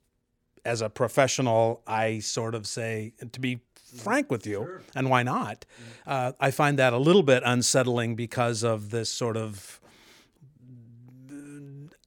as a professional, I sort of say, and to be yeah, frank with you, sure. and why not? Yeah. Uh, I find that a little bit unsettling because of this sort of